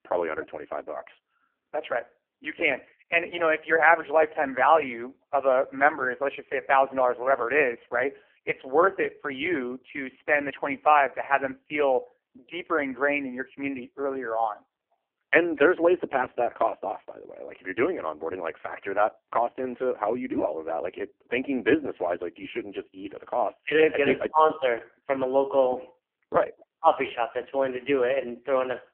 probably under 25 bucks that's right you can. And, you know, if your average lifetime value of a member is, let's just say thousand dollars, whatever it is, right. It's worth it for you to spend the 25 to have them feel deeper ingrained in your community earlier on. And okay. there's ways to pass that cost off, by the way. Like if you're doing an onboarding, like factor that cost into how you do all of that. Like it, thinking business-wise, like you shouldn't just eat at the cost. Get a, get think, a sponsor I, from a local right. coffee shop that's willing to do it and throw in a